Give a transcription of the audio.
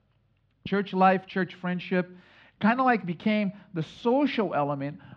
Church life, church friendship, kind of like became the social element